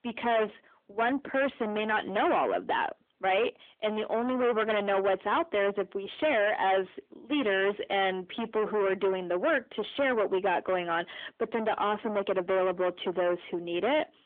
because one person may not know all of that Right. And the only way we're gonna know what's out there is if we share as leaders and people who are doing the work to share what we got going on, but then to also make it available to those who need it.